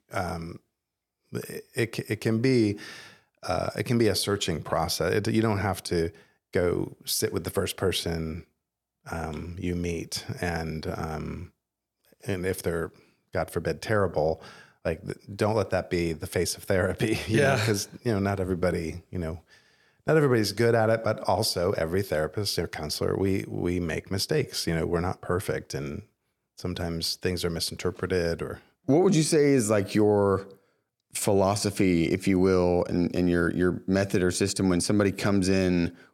it, it can be, uh, it can be a searching process. It, you don't have to go sit with the first person, um, you meet. And, um, and if they're God forbid terrible, like don't let that be the face of therapy because you, yeah. you know, not everybody, you know, not everybody's good at it, but also every therapist or counselor, we we make mistakes. You know, we're not perfect and sometimes things are misinterpreted or what would you say is like your philosophy, if you will, and, and your, your method or system when somebody comes in